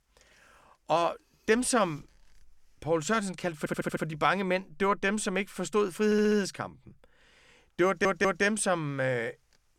Og dem, som... Paul Sørensen kaldte for de bange mænd. Det var dem, som ikke forstod frihedskampen. Det var dem, som,